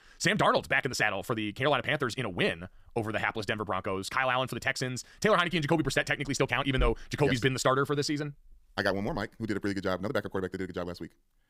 Sam Darnold back in the saddle for the Carolina Panthers in a win over the hapless Denver Broncos. Kyle Allen for the Texans. Taylor Heineke and Jacoby Brissett technically still count, even though Jacoby's yes. been the starter for this season. I got one more, Mike, who did a pretty good job. Another backup quarterback that did a good job last week.